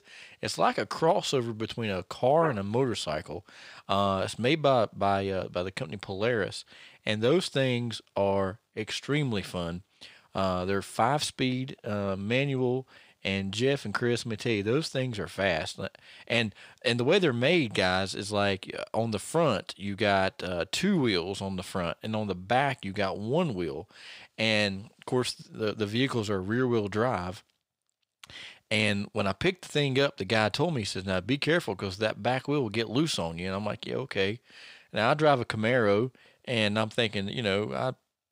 it's like a crossover between a car and a motorcycle uh, it's made by, by, uh, by the company polaris and those things are extremely fun uh, they're five speed uh, manual and Jeff and Chris, let me tell you, those things are fast. And and the way they're made, guys, is like on the front you got uh, two wheels on the front, and on the back you got one wheel. And of course, the, the vehicles are rear wheel drive. And when I picked the thing up, the guy told me, he says, "Now be careful, because that back wheel will get loose on you." And I'm like, "Yeah, okay." Now I drive a Camaro, and I'm thinking, you know, I